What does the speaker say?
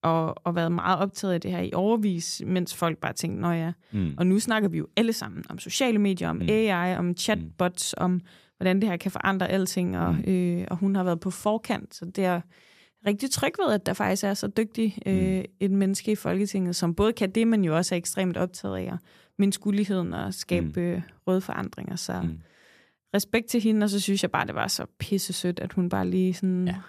og, og været meget optaget af det her i overvis, mens folk bare tænkte, ja. mm. og nu snakker vi jo alle sammen om sociale medier, om mm. AI, om chatbots, om hvordan det her kan forandre alting, og, mm. øh, og hun har været på forkant, så det er rigtig tryg ved, at der faktisk er så dygtig øh, et menneske i Folketinget, som både kan det, man jo også er ekstremt optaget af, og og skabe mm. øh, rådforandringer, så... Mm respekt til hende, og så synes jeg bare, det var så pisse at hun bare lige sådan ja.